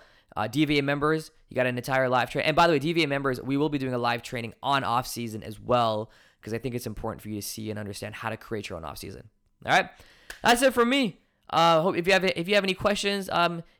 Uh, DVA members, you got an entire live training. And by the way, DVA members, we will be doing a live training on off-season as well because I think it's important for you to see and understand how to create your own off-season. All right, that's it for me. Uh, hope, if, you have, if you have any questions, um,